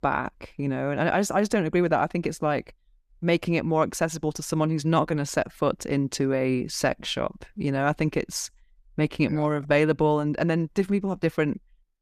back, you know. And I just, I just don't agree with that. I think it's like making it more accessible to someone who's not going to set foot into a sex shop, you know. I think it's. Making it more available, and, and then different people have different